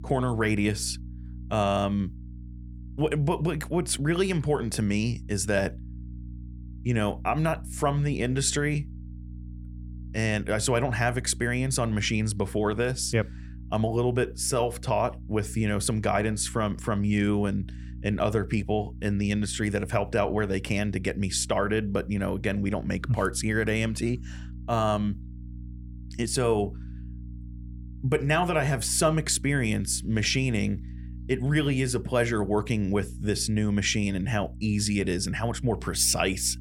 corner radius. Um, but, but what's really important to me is that you know I'm not from the industry, and so I don't have experience on machines before this. Yep. I'm a little bit self taught with you know some guidance from from you and and other people in the industry that have helped out where they can to get me started. But you know again we don't make parts here at AMT, um, and so. But now that I have some experience machining, it really is a pleasure working with this new machine and how easy it is and how much more precise